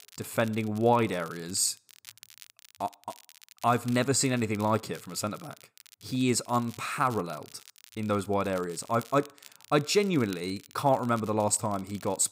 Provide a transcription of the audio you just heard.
defending wide areas I, i've never seen anything like it from a centre back he is unparalleled in those wide areas i, I I genuinely can't remember the last time he got,